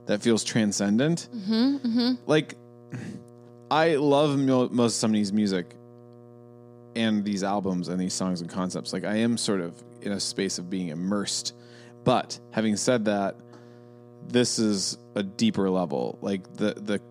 that feels transcendent, mm-hmm, mm-hmm. like. I love most of these music and these albums and these songs and concepts. Like I am sort of in a space of being immersed, but having said that this is a deeper level, like the, the,